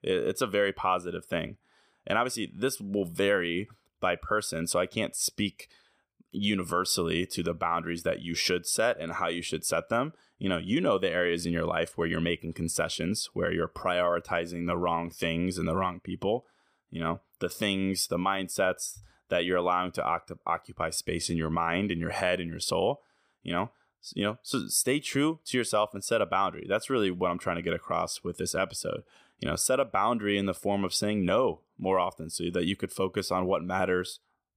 it, it's a very positive thing. And obviously, this will vary by person. So I can't speak. Universally to the boundaries that you should set and how you should set them, you know, you know the areas in your life where you're making concessions, where you're prioritizing the wrong things and the wrong people, you know, the things, the mindsets that you're allowing to oct- occupy space in your mind, in your head, in your soul, you know, you know. So stay true to yourself and set a boundary. That's really what I'm trying to get across with this episode. You know, set a boundary in the form of saying no more often, so that you could focus on what matters